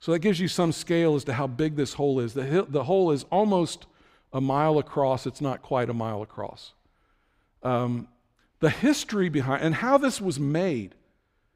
so that gives you some scale as to how big this hole is the, hill, the hole is almost a mile across, it's not quite a mile across. Um, the history behind, and how this was made.